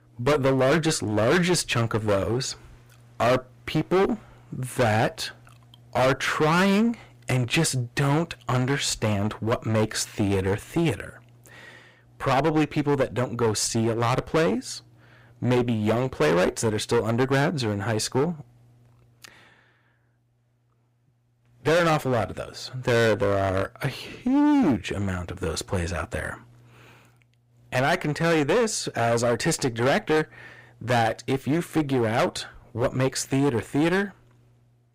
But the largest, largest chunk of those are people that are trying and just don't understand what makes theater theater. Probably people that don't go see a lot of plays, maybe young playwrights that are still undergrads or in high school. There are an awful lot of those. There, there are a huge amount of those plays out there. And I can tell you this, as artistic director, that if you figure out what makes theater theater,